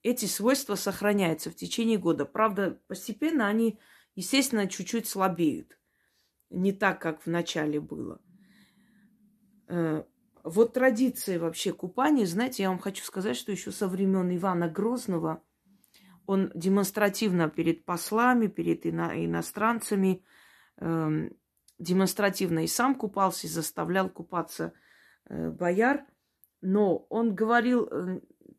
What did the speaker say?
эти свойства сохраняются в течение года. Правда, постепенно они, естественно, чуть-чуть слабеют. Не так, как в начале было. Вот традиции вообще купания, знаете, я вам хочу сказать, что еще со времен Ивана Грозного он демонстративно перед послами, перед ино- иностранцами э- демонстративно и сам купался и заставлял купаться э- бояр. Но он говорил,